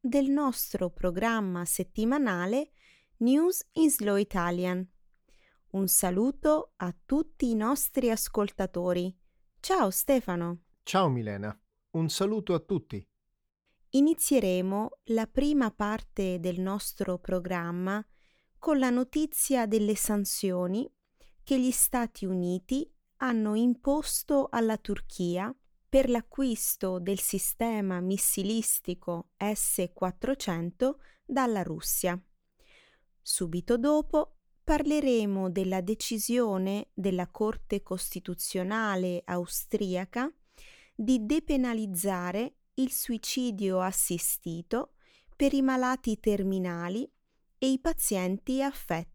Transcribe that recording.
del nostro programma settimanale news in slow italian un saluto a tutti i nostri ascoltatori ciao Stefano ciao Milena un saluto a tutti inizieremo la prima parte del nostro programma con la notizia delle sanzioni che gli Stati Uniti hanno imposto alla Turchia per l'acquisto del sistema missilistico S-400 dalla Russia. Subito dopo parleremo della decisione della Corte Costituzionale austriaca di depenalizzare il suicidio assistito per i malati terminali e i pazienti